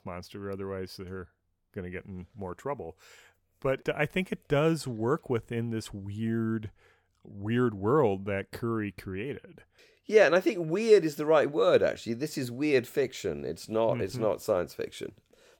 monster otherwise they're going to get in more trouble but i think it does work within this weird weird world that curry created yeah, and I think "weird" is the right word. Actually, this is weird fiction. It's not, mm-hmm. it's not. science fiction.